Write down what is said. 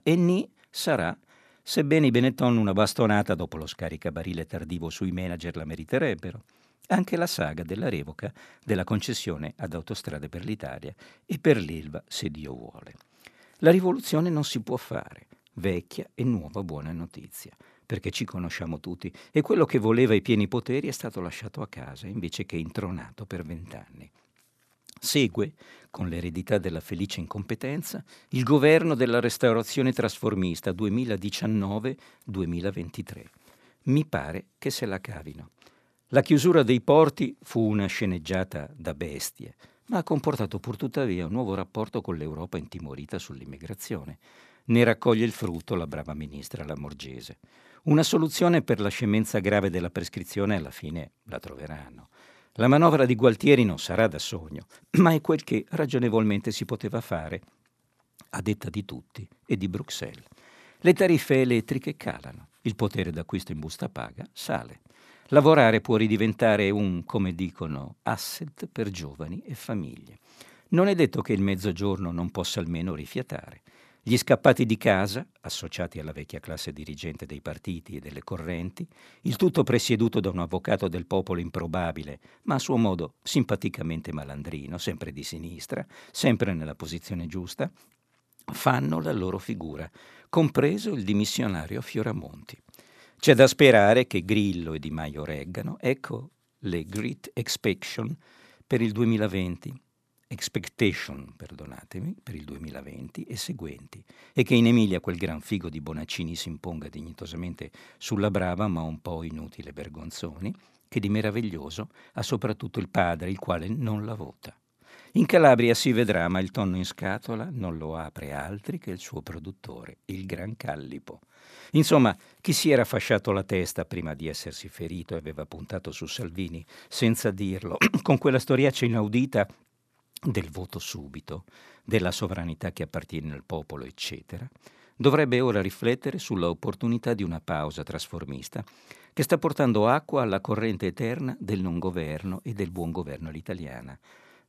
E Ni sarà, sebbene i Benetton una bastonata dopo lo scaricabarile tardivo sui manager la meriterebbero, anche la saga della revoca della concessione ad autostrade per l'Italia e per l'Ilva, se Dio vuole. La rivoluzione non si può fare. Vecchia e nuova buona notizia perché ci conosciamo tutti, e quello che voleva i pieni poteri è stato lasciato a casa invece che intronato per vent'anni. Segue, con l'eredità della felice incompetenza, il governo della Restaurazione Trasformista 2019-2023. Mi pare che se la cavino. La chiusura dei porti fu una sceneggiata da bestie, ma ha comportato pur tuttavia un nuovo rapporto con l'Europa intimorita sull'immigrazione. Ne raccoglie il frutto la brava ministra Lamorgese. Una soluzione per la scemenza grave della prescrizione alla fine la troveranno. La manovra di Gualtieri non sarà da sogno, ma è quel che ragionevolmente si poteva fare a detta di tutti e di Bruxelles. Le tariffe elettriche calano, il potere d'acquisto in busta paga sale. Lavorare può ridiventare un, come dicono, asset per giovani e famiglie. Non è detto che il mezzogiorno non possa almeno rifiatare. Gli scappati di casa, associati alla vecchia classe dirigente dei partiti e delle correnti, il tutto presieduto da un avvocato del popolo improbabile, ma a suo modo simpaticamente malandrino, sempre di sinistra, sempre nella posizione giusta, fanno la loro figura, compreso il dimissionario Fioramonti. C'è da sperare che Grillo e Di Maio reggano, ecco le Great Expections per il 2020. Expectation, perdonatemi, per il 2020 e seguenti. E che in Emilia quel gran figo di Bonaccini si imponga dignitosamente sulla brava, ma un po' inutile, Bergonzoni, che di meraviglioso ha soprattutto il padre, il quale non la vota. In Calabria si vedrà, ma il tonno in scatola non lo apre altri che il suo produttore, il Gran Callipo. Insomma, chi si era fasciato la testa prima di essersi ferito e aveva puntato su Salvini senza dirlo, con quella storiaccia inaudita del voto subito, della sovranità che appartiene al popolo, eccetera, dovrebbe ora riflettere sull'opportunità di una pausa trasformista che sta portando acqua alla corrente eterna del non governo e del buon governo all'italiana.